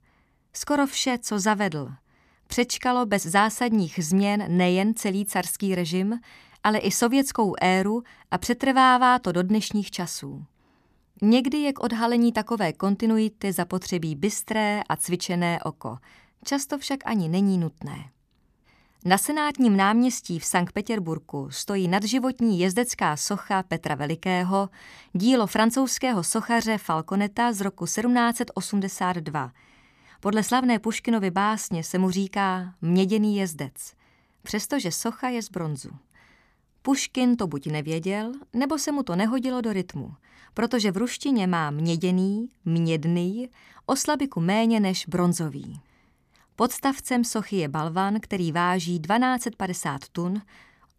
Skoro vše, co zavedl, přečkalo bez zásadních změn nejen celý carský režim, ale i sovětskou éru a přetrvává to do dnešních časů. Někdy je k odhalení takové kontinuity zapotřebí bystré a cvičené oko. Často však ani není nutné. Na senátním náměstí v Sankt Peterburku stojí nadživotní jezdecká socha Petra Velikého, dílo francouzského sochaře Falconeta z roku 1782. Podle slavné Puškinovy básně se mu říká Měděný jezdec, přestože socha je z bronzu. Puškin to buď nevěděl, nebo se mu to nehodilo do rytmu, protože v ruštině má měděný, mědný, oslabiku méně než bronzový. Podstavcem Sochy je balvan, který váží 1250 tun,